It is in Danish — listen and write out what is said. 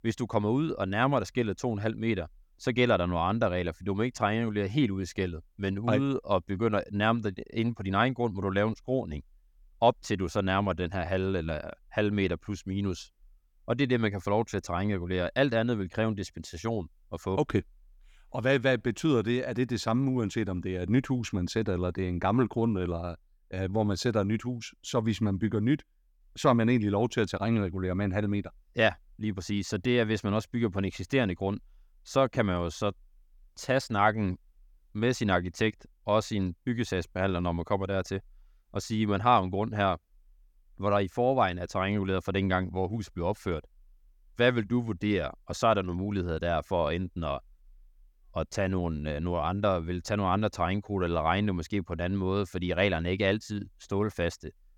Hvis du kommer ud og nærmer dig skældet 2,5 meter, så gælder der nogle andre regler, for du må ikke træne helt ud i skældet. Men ude Ej. og begynder at nærme dig inde på din egen grund, må du lave en skråning, op til du så nærmer den her halv, eller halv meter plus minus og det er det, man kan få lov til at terrænregulere. Alt andet vil kræve en dispensation at få. Okay. Og hvad, hvad betyder det? at det det samme, uanset om det er et nyt hus, man sætter, eller det er en gammel grund, eller uh, hvor man sætter et nyt hus? Så hvis man bygger nyt, så er man egentlig lov til at terrænregulere med en halv meter? Ja, lige præcis. Så det er, hvis man også bygger på en eksisterende grund, så kan man jo så tage snakken med sin arkitekt og sin byggesagsbehandler, når man kommer dertil, og sige, at man har en grund her, hvor der i forvejen er for fra dengang, hvor huset blev opført. Hvad vil du vurdere? Og så er der nogle muligheder der for enten at, at tage, nogle, nogle, andre, vil tage nogle andre eller regne det måske på en anden måde, fordi reglerne ikke altid faste,